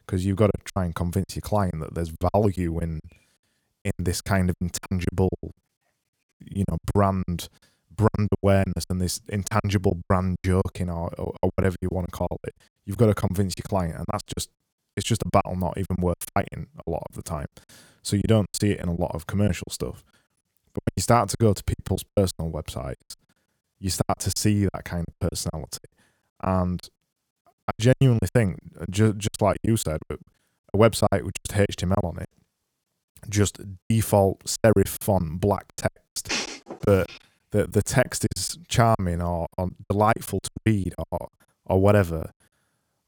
you've got to try and convince your client that there's value in in this kind of intangible, you know, brand brand awareness and this intangible brand joking or or, or whatever you want to call it. You've got to convince your client, and that's just it's just a battle not even worth fighting a lot of the time. So you don't see it in a lot of commercial stuff but when you start to go to people's personal websites, you start to see that kind of personality. and i genuinely think, just like you said, a website with just html on it, just default serif font, black text, but the, the text is charming or, or delightful to read or, or whatever,